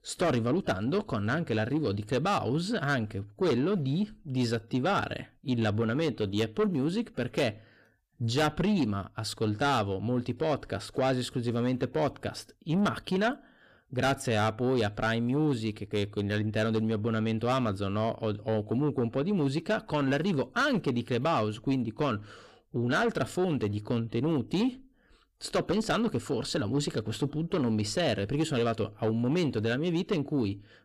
sto rivalutando con anche l'arrivo di Clubhouse anche quello di disattivare l'abbonamento di Apple Music perché già prima ascoltavo molti podcast, quasi esclusivamente podcast in macchina, grazie a poi a Prime Music che all'interno del mio abbonamento Amazon ho, ho comunque un po' di musica con l'arrivo anche di Clubhouse, quindi con un'altra fonte di contenuti, sto pensando che forse la musica a questo punto non mi serve, perché sono arrivato a un momento della mia vita in cui